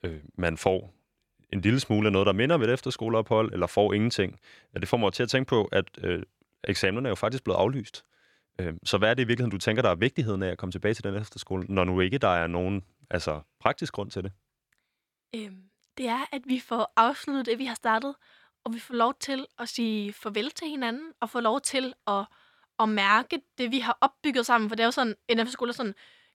øh, man får en lille smule af noget, der minder ved et efterskoleophold, eller får ingenting. Ja, det får mig til at tænke på, at øh, eksamenerne er jo faktisk blevet aflyst. Øh, så hvad er det i virkeligheden, du tænker, der er vigtigheden af at komme tilbage til den efterskole, når nu ikke der er nogen altså, praktisk grund til det? Øhm, det er, at vi får afsluttet det, vi har startet, og vi får lov til at sige farvel til hinanden, og få lov til at, at mærke det, vi har opbygget sammen. For det er jo sådan, en efterskole er sådan